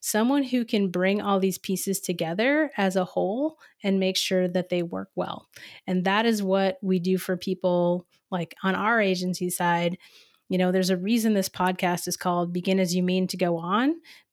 someone who can bring all these pieces together as a whole and make sure that they work well and that is what we do for people like on our agency side you know there's a reason this podcast is called begin as you mean to go on